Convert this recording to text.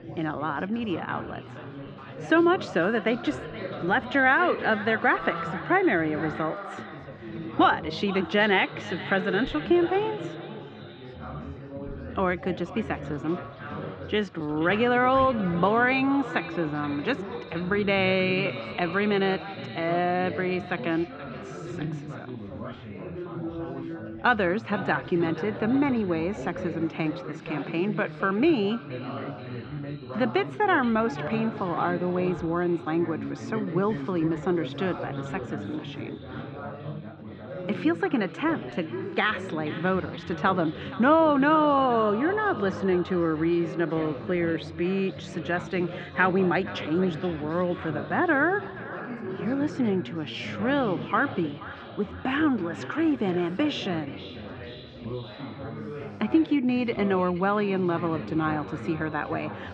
in a lot of media outlets, so much so that they just left her out of their graphics of primary results. What, is she the Gen X of presidential campaigns? Or it could just be sexism. Just regular old boring sexism. Just every day, every minute, every second, sexism. Others have documented the many ways sexism tanked this campaign, but for me, the bits that are most painful are the ways Warren's language was so willfully misunderstood by the sexism machine. It feels like an attempt to. Gaslight voters to tell them, no, no, you're not listening to a reasonable, clear speech suggesting how we might change the world for the better. You're listening to a shrill harpy with boundless craven ambition. I think you'd need an Orwellian level of denial to see her that way.